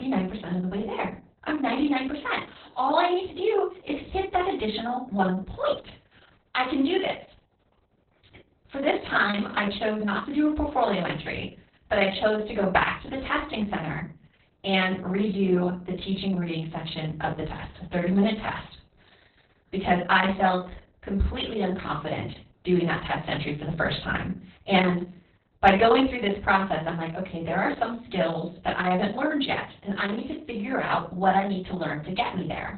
99% of the way there. I'm 99%. All I need to do is hit that additional one point. I can do this. For this time, I chose not to do a portfolio entry, but I chose to go back to the testing center and redo the teaching reading section of the test, a 30-minute test, because I felt completely unconfident doing that test entry for the first time. And by going through this process, I'm like, okay, there are some skills that I haven't learned yet, and I need to figure out what I need to learn to get me there.